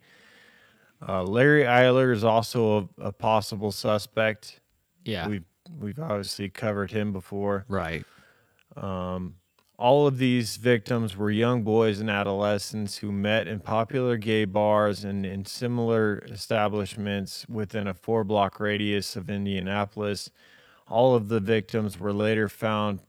Uh, Larry Eiler is also a, a possible suspect. Yeah, we've we've obviously covered him before. Right. Um, all of these victims were young boys and adolescents who met in popular gay bars and in similar establishments within a four block radius of Indianapolis. All of the victims were later found